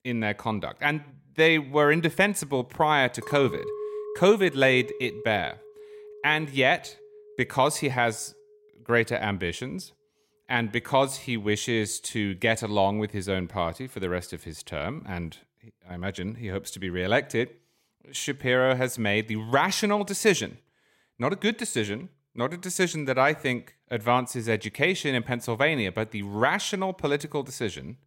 in their conduct, and they were indefensible prior to COVID. COVID laid it bare. And yet, because he has greater ambitions and because he wishes to get along with his own party for the rest of his term, and I imagine he hopes to be re elected. Shapiro has made the rational decision, not a good decision, not a decision that I think advances education in Pennsylvania, but the rational political decision